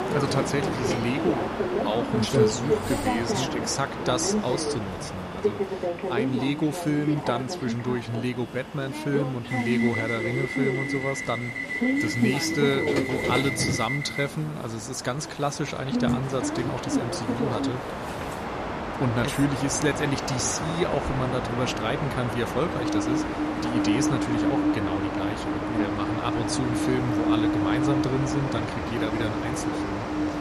Also tatsächlich ist Lego auch das ein Versuch gewesen, das exakt das auszunutzen. Also ein Lego-Film, dann zwischendurch ein Lego-Batman-Film und ein Lego-Herr der Ringe-Film und sowas, dann das nächste, wo alle zusammentreffen, also es ist ganz klassisch eigentlich der Ansatz, den auch das MCU hatte. Und natürlich es ist letztendlich DC, auch wenn man darüber streiten kann, wie erfolgreich das ist, die Idee ist natürlich auch genau die gleiche. Ja. Wir machen ab und zu einen Film, wo alle gemeinsam drin sind, dann kriegt jeder wieder einen Einzelfilm.